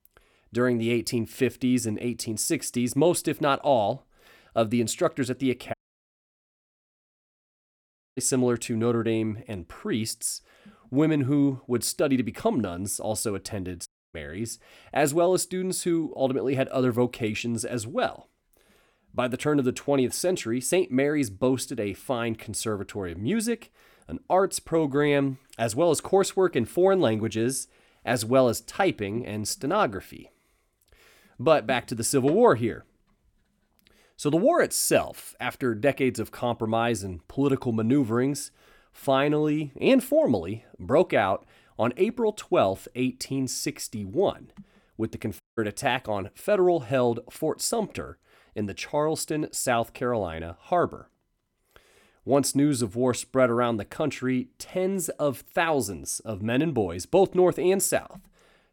During the 1850s and 1860s, most, if not all, of the instructors at the academy Additionally, similar to Notre Dame and priests, women who would study to become nuns also attended Mary's, as well as students who ultimately had other vocations as well. By the turn of the 20th century, St. Mary's boasted a fine conservatory of music, an arts program, as well as coursework in foreign languages, as well as typing and stenography. But back to the Civil War here. So, the war itself, after decades of compromise and political maneuverings, finally and formally broke out on April 12, 1861, with the Confederate attack on federal held Fort Sumter in the Charleston, South Carolina harbor. Once news of war spread around the country, tens of thousands of men and boys, both North and South,